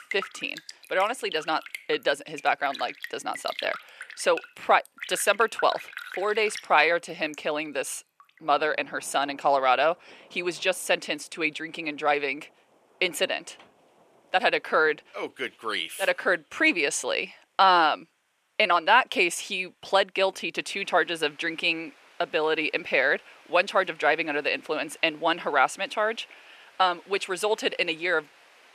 but it honestly does not it doesn't his background like does not stop there so pri- December 12th four days prior to him killing this Mother and her son in Colorado. He was just sentenced to a drinking and driving incident that had occurred. Oh, good grief. That occurred previously. Um, and on that case, he pled guilty to two charges of drinking ability impaired, one charge of driving under the influence, and one harassment charge, um, which resulted in a year of